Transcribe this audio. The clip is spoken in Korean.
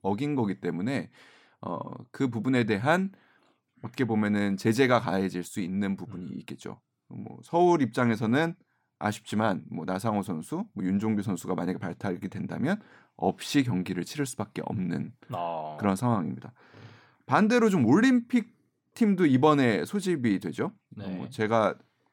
어긴 거기 때문에 어, 그 부분에 대한 어떻게 보면은 제재가 가해질 수 있는 부분이 있겠죠. 뭐 서울 입장에서는 아쉽지만 뭐 나상호 선수, 뭐 윤종규 선수가 만약에 발탁이 된다면 없이 경기를 치를 수밖에 없는 아. 그런 상황입니다. 반대로 좀 올림픽 팀도 이번에 소집이 되죠. 네. 뭐 제가